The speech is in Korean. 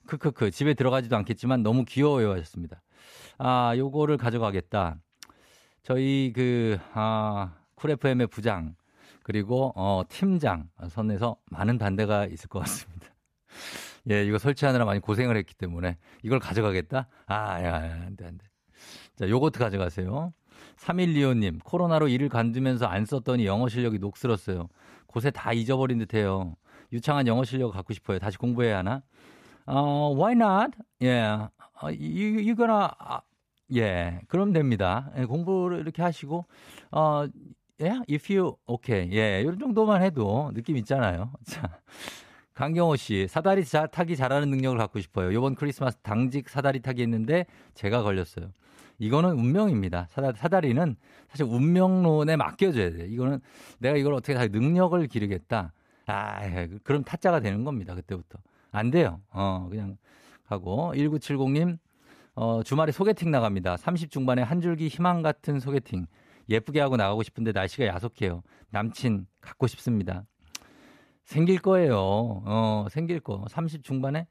크크크. 집에 들어가지도 않겠지만 너무 귀여워요. 하셨습니다. 아, 요거를 가져가겠다. 저희, 그, 아, 쿨프엠의 부장, 그리고, 어, 팀장 선에서 많은 반대가 있을 것 같습니다. 예, 이거 설치하느라 많이 고생을 했기 때문에. 이걸 가져가겠다? 아, 야, 안 돼, 안 돼. 자, 요거트 가져가세요. 312호님, 코로나로 일을 간두면서 안 썼더니 영어 실력이 녹슬었어요. 곳에 다 잊어버린 듯 해요. 유창한 영어 실력 갖고 싶어요. 다시 공부해야 하나? 어, uh, why not? 예, yeah. uh, you, y o gonna, 예, 아, yeah. 그럼 됩니다. 공부를 이렇게 하시고, 어, uh, yeah? If you, o k a 예, 요런 정도만 해도 느낌 있잖아요. 자. 강경호 씨, 사다리 타기 잘하는 능력을 갖고 싶어요. 요번 크리스마스 당직 사다리 타기 했는데 제가 걸렸어요. 이거는 운명입니다. 사다리는 사실 운명론에 맡겨줘야 돼요. 이거는 내가 이걸 어떻게 다 능력을 기르겠다. 아, 그럼 타자가 되는 겁니다. 그때부터. 안 돼요. 어, 그냥 하고. 1970님, 어, 주말에 소개팅 나갑니다. 30중반에 한 줄기 희망 같은 소개팅. 예쁘게 하고 나가고 싶은데 날씨가 야속해요. 남친, 갖고 싶습니다. 생길 거예요. 어, 생길 거. 30 중반에?